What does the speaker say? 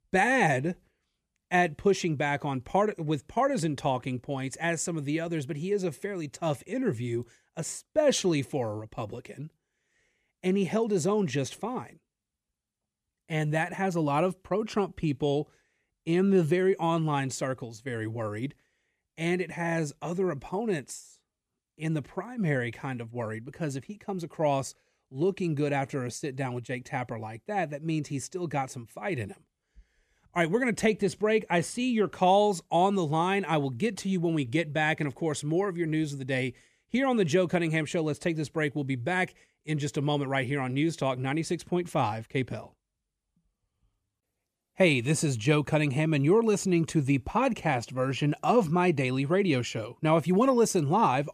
bad at pushing back on part, with partisan talking points as some of the others, but he is a fairly tough interview, especially for a Republican. And he held his own just fine. And that has a lot of pro Trump people in the very online circles very worried. And it has other opponents in the primary kind of worried because if he comes across looking good after a sit down with Jake Tapper like that, that means he's still got some fight in him. All right, we're going to take this break. I see your calls on the line. I will get to you when we get back. And of course, more of your news of the day here on The Joe Cunningham Show. Let's take this break. We'll be back. In just a moment, right here on News Talk ninety six point five KPL. Hey, this is Joe Cunningham, and you're listening to the podcast version of my daily radio show. Now, if you want to listen live,